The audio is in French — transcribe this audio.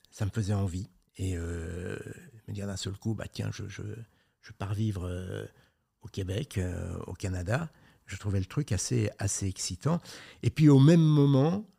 ça me faisait envie et euh, me dire d'un seul coup bah tiens je je, je pars vivre euh, au Québec euh, au Canada je trouvais le truc assez assez excitant et puis au même moment